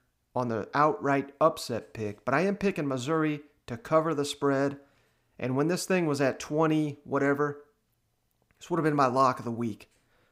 on the outright upset pick, but I am picking Missouri to cover the spread. And when this thing was at 20, whatever, this would have been my lock of the week.